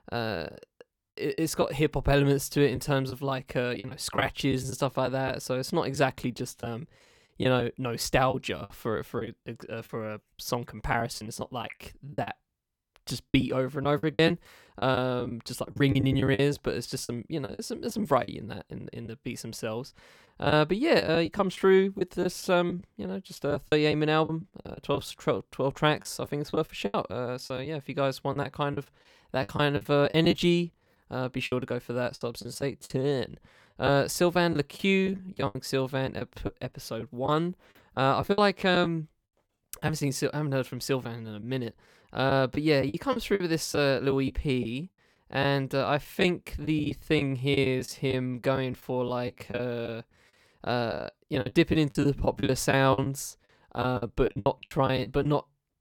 it, it's got hip hop elements to it in terms of like uh you know scratches and stuff like that so it's not exactly just um you know nostalgia for for uh, for a song comparison it's not like that just beat over and over again, um, just, like, ringing in your ears, but it's just some, you know, there's some, there's some variety in that, in, in the beats themselves, uh, but yeah, uh, he comes through with this, um, you know, just a 38-minute album, uh, 12, 12, 12 tracks, I think it's worth a shout, uh, so yeah, if you guys want that kind of, that kind of, uh, energy, uh, be sure to go for that, Substance and turn, uh, Sylvain Lequeu, Young Sylvain, ep- episode one, uh, I feel like, um, I haven't seen, Sil- I haven't heard from Sylvan in a minute, uh, but yeah, he comes through with this uh, Louis P and uh, I think the thing here is him going for like, uh, uh, you know, dipping into the popular sounds, uh, but not trying, but not,